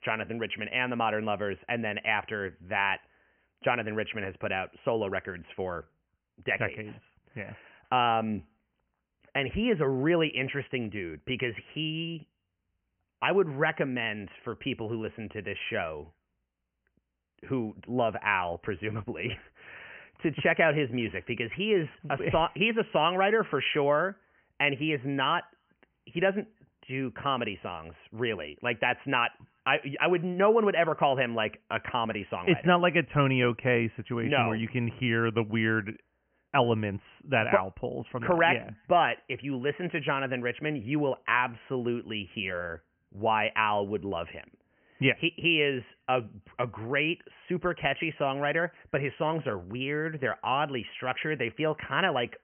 Jonathan Richmond and the Modern Lovers, and then after that, Jonathan Richmond has put out solo records for decades. decades. Yeah, um, and he is a really interesting dude because he, I would recommend for people who listen to this show, who love Al, presumably. to check out his music because he is a song he's a songwriter for sure and he is not he doesn't do comedy songs really like that's not i i would no one would ever call him like a comedy songwriter. it's not like a tony okay situation no. where you can hear the weird elements that but, al pulls from correct yeah. but if you listen to jonathan richmond you will absolutely hear why al would love him yeah. he he is a a great super catchy songwriter but his songs are weird they're oddly structured they feel kind of like